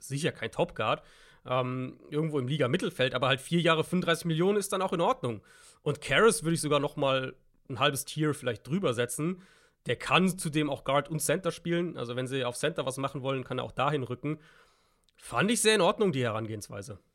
sicher kein Top Guard. Ähm, irgendwo im Liga-Mittelfeld, aber halt vier Jahre 35 Millionen ist dann auch in Ordnung. Und Keris würde ich sogar noch mal ein halbes Tier vielleicht drüber setzen. Der kann zudem auch Guard und Center spielen. Also, wenn sie auf Center was machen wollen, kann er auch dahin rücken. Fand ich sehr in Ordnung, die Herangehensweise.